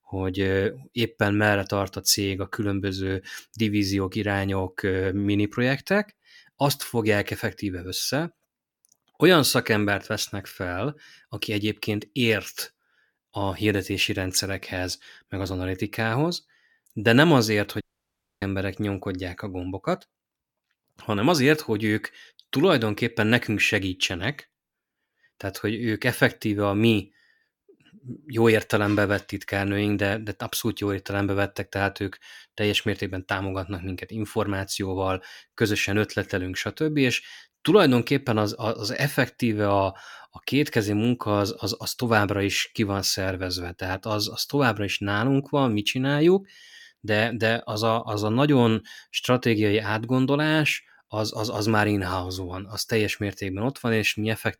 hogy éppen merre tart a cég a különböző divíziók, irányok, mini projektek, azt fogják effektíve össze. Olyan szakembert vesznek fel, aki egyébként ért a hirdetési rendszerekhez, meg az analitikához, de nem azért, hogy szakemberek nyomkodják a gombokat, hanem azért, hogy ők tulajdonképpen nekünk segítsenek, tehát hogy ők effektíve a mi jó értelembe vett titkárnőink, de, de abszolút jó értelembe vettek, tehát ők teljes mértékben támogatnak minket információval, közösen ötletelünk, stb. És tulajdonképpen az, az, effektíve a, a kétkezi munka az, az, az, továbbra is ki van szervezve. Tehát az, az továbbra is nálunk van, mi csináljuk, de, de az, a, az a nagyon stratégiai átgondolás, az, az, az már in-house van, az teljes mértékben ott van, és mi